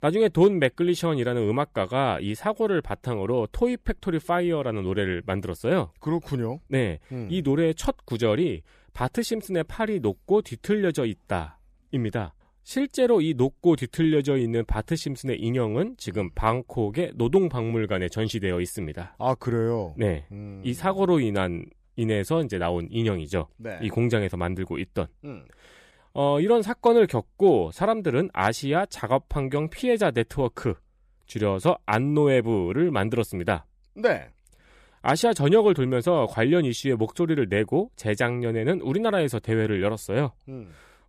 나중에 돈맥글리션이라는 음악가가 이 사고를 바탕으로 '토이 팩토리 파이어'라는 노래를 만들었어요. 그렇군요. 네, 음. 이 노래의 첫 구절이 '바트 심슨의 팔이 녹고 뒤틀려져 있다'입니다. 실제로 이 녹고 뒤틀려져 있는 바트 심슨의 인형은 지금 방콕의 노동 박물관에 전시되어 있습니다. 아, 그래요? 네, 음. 이 사고로 인한 이내에서 이제 나온 인형이죠. 네. 이 공장에서 만들고 있던. 음. 어, 이런 사건을 겪고 사람들은 아시아 작업 환경 피해자 네트워크, 줄여서 안노에브를 만들었습니다. 네. 아시아 전역을 돌면서 관련 이슈에 목소리를 내고 재작년에는 우리나라에서 대회를 열었어요.